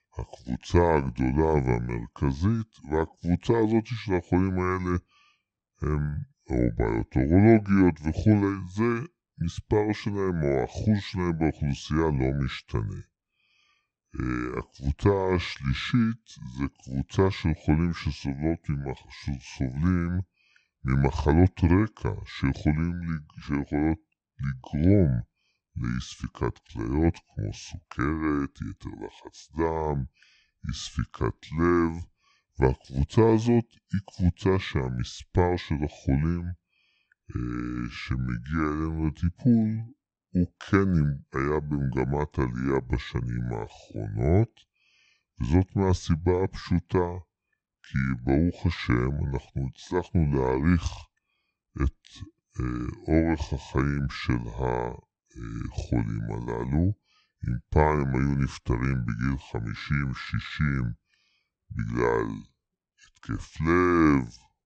הגדולה והמרכזית, והקבוצה הזאת של החולים האלה, הם או בעיות אורולוגיות וכולי, זה מספר שלהם או אחוז שלהם באוכלוסייה לא משתנה. Uh, הקבוצה השלישית זה קבוצה של חולים ממח... שסובלים ממחלות רקע לג... שיכולות לגרום לאי ספיקת כליות כמו סוכרת, יתר לחץ דם, אי ספיקת לב, והקבוצה הזאת היא קבוצה שהמספר של החולים uh, שמגיע אלינו לטיפול הוא כן היה במגמת עלייה בשנים האחרונות, וזאת מהסיבה הפשוטה, כי ברוך השם אנחנו הצלחנו להעריך את אורך החיים של החולים הללו. אם פעם הם היו נפטרים בגיל 50-60 בגלל התקף לב